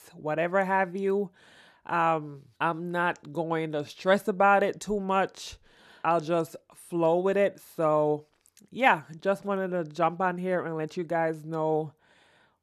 whatever have you um I'm not going to stress about it too much I'll just flow with it so yeah just wanted to jump on here and let you guys know